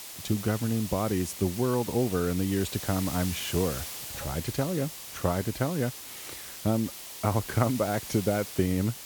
to governing bodies the world over in the years to come, I'm sure. I tried to tell you. Tried to tell you. Um, I'll come back to that theme